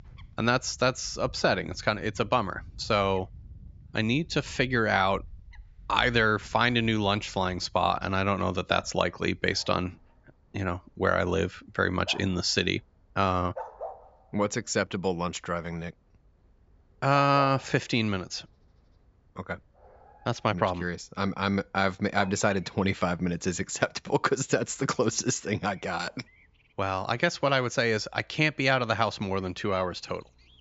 and that's that's upsetting. It's kind of it's a bummer. So, I need to figure out either find a new lunch flying spot and I don't know that that's likely based on, you know, where I live, very much in the city. Uh what's acceptable lunch driving, Nick? Uh 15 minutes. Okay. That's my I'm just problem. Curious. I'm I'm I've I've decided 25 minutes is acceptable because that's the closest thing I got. Well, I guess what I would say is I can't be out of the house more than two hours total.